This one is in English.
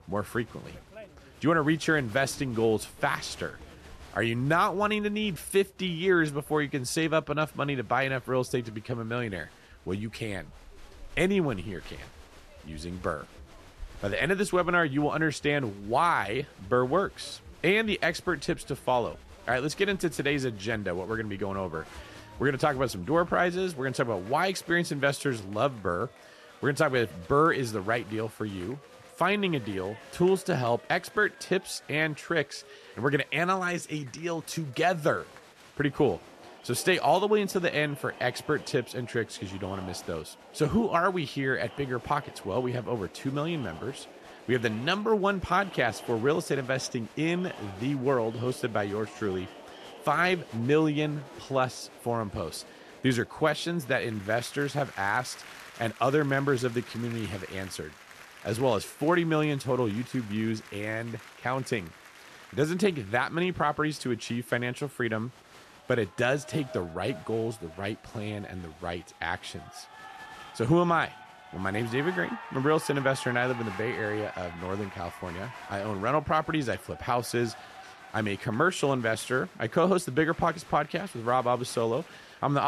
more frequently? Do you want to reach your investing goals faster? are you not wanting to need 50 years before you can save up enough money to buy enough real estate to become a millionaire well you can anyone here can using burr by the end of this webinar you will understand why burr works and the expert tips to follow all right let's get into today's agenda what we're going to be going over we're going to talk about some door prizes we're going to talk about why experienced investors love burr we're going to talk about if burr is the right deal for you Finding a deal, tools to help, expert tips and tricks. And we're going to analyze a deal together. Pretty cool. So stay all the way until the end for expert tips and tricks because you don't want to miss those. So who are we here at bigger pockets? Well, we have over 2 million members. We have the number one podcast for real estate investing in the world hosted by yours truly. 5 million plus forum posts. These are questions that investors have asked and other members of the community have answered. As well as 40 million total YouTube views and counting. It doesn't take that many properties to achieve financial freedom, but it does take the right goals, the right plan, and the right actions. So, who am I? Well, my name is David Green. I'm a real estate investor and I live in the Bay Area of Northern California. I own rental properties. I flip houses. I'm a commercial investor. I co host the Bigger Pockets podcast with Rob Abbasolo. I'm the